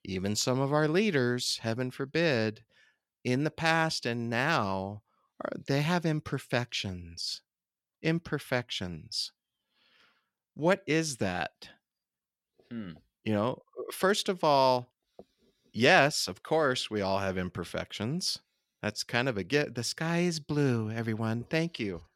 even some of our leaders, heaven forbid, in the past and now, are, they have imperfections. Imperfections. What is that? Hmm. You know, first of all, yes, of course, we all have imperfections. That's kind of a get. The sky is blue, everyone. Thank you